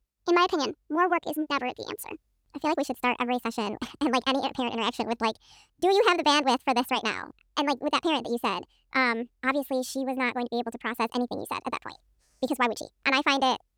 in my opinion. More work is never the answer. I feel like we should start every session and like any parent interaction with like, do you have the bandwidth for this right now? And like with that parent that you said, um obviously she was not going to be able to process anything you said at that point because why would she? And I find it